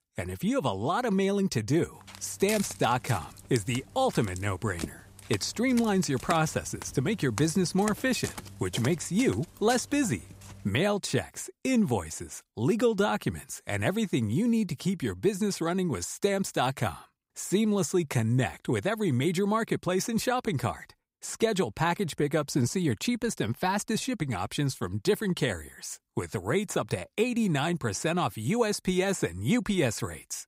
And if you have a lot of mailing to do, Stamps.com is the ultimate no-brainer. It streamlines your processes to make your business more efficient, which makes you less busy. Mail checks, invoices, legal documents, and everything you need to keep your business running with Stamps.com. Seamlessly connect with every major marketplace and shopping cart. Schedule package pickups and see your cheapest and fastest shipping options from different carriers. With rates up to 89% off USPS and UPS rates.